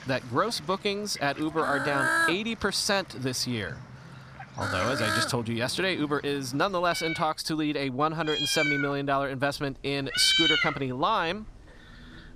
that gross bookings at Uber are down 80% this year. Although, as I just told you yesterday, Uber is nonetheless in talks to lead a $170 million investment in scooter company Lime,